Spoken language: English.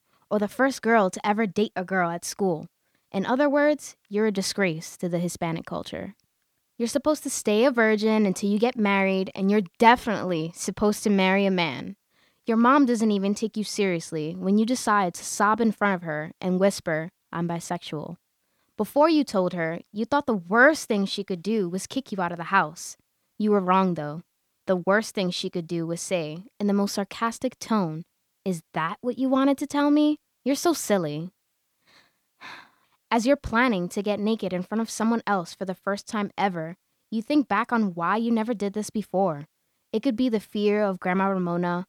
or the first girl to ever date a girl at school. In other words, you're a disgrace to the Hispanic culture. You're supposed to stay a virgin until you get married, and you're definitely supposed to marry a man. Your mom doesn't even take you seriously when you decide to sob in front of her and whisper, I'm bisexual. Before you told her, you thought the worst thing she could do was kick you out of the house. You were wrong, though. The worst thing she could do was say, in the most sarcastic tone, Is that what you wanted to tell me? You're so silly. As you're planning to get naked in front of someone else for the first time ever, you think back on why you never did this before. It could be the fear of Grandma Ramona.